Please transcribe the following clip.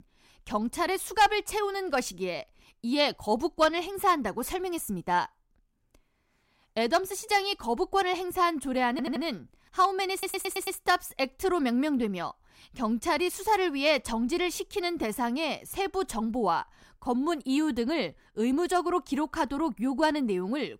경찰의 수갑을 채우는 것이기에 이에 거부권을 행사한다고 설명했습니다. 에덤스 시장이 거부권을 행사한 조례안은 How Many Stops Act로 명명되며 경찰이 수사를 위해 정지를 시키는 대상의 세부 정보와 검문 이유 등을 의무적으로 기록하도록 요구하는 내용을